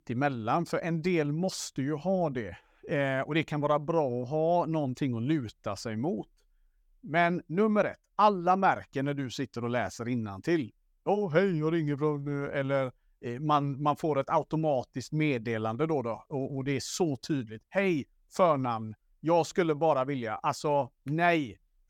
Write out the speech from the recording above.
emellan för en del måste ju ha det. Eh, och det kan vara bra att ha någonting att luta sig mot. Men nummer ett, alla märken när du sitter och läser innan till. Åh hej, jag ringer från nu. Eller eh, man, man får ett automatiskt meddelande då, då och då. Och det är så tydligt. Hej, förnamn, jag skulle bara vilja. Alltså nej,